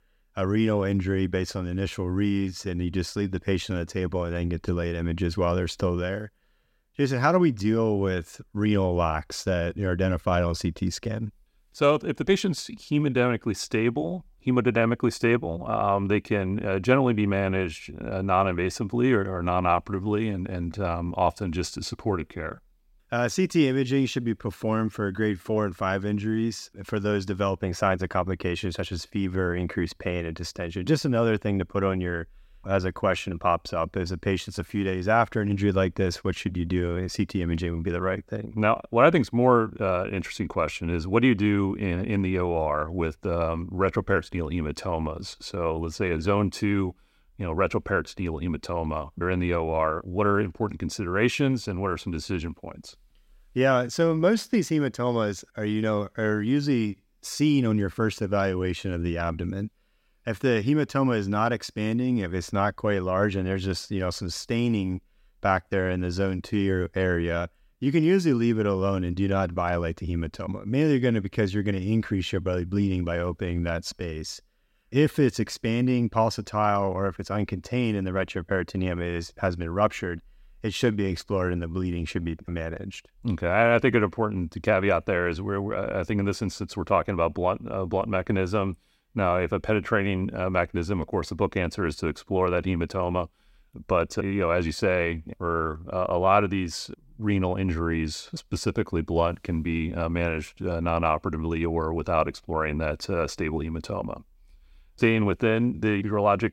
a renal injury based on the initial reads, and you just leave the patient on the table and then get delayed images while they're still there. Jason, how do we deal with renal locks that are identified on a CT scan? So, if the patient's hemodynamically stable, hemodynamically stable, um, they can uh, generally be managed uh, non-invasively or, or non-operatively, and, and um, often just as supportive care. Uh, CT imaging should be performed for grade four and five injuries for those developing signs of complications such as fever, increased pain, and distension. Just another thing to put on your, as a question pops up, is a patient's a few days after an injury like this, what should you do? A CT imaging would be the right thing. Now, what I think is more uh, interesting question is what do you do in, in the OR with um, retroperitoneal hematomas? So let's say a zone two, you know, retroperitoneal hematoma, they're in the OR, what are important considerations and what are some decision points? Yeah, so most of these hematomas are you know are usually seen on your first evaluation of the abdomen. If the hematoma is not expanding, if it's not quite large and there's just, you know, some staining back there in the zone 2 area, you can usually leave it alone and do not violate the hematoma. Mainly because you're going to increase your body bleeding by opening that space. If it's expanding pulsatile or if it's uncontained in the retroperitoneum is, has been ruptured, it should be explored, and the bleeding should be managed. Okay, I, I think an important caveat there is we're, we're I think in this instance we're talking about blunt uh, blunt mechanism. Now, if a penetrating uh, mechanism, of course, the book answer is to explore that hematoma. But uh, you know, as you say, for uh, a lot of these renal injuries, specifically blunt, can be uh, managed uh, non-operatively or without exploring that uh, stable hematoma. Staying within the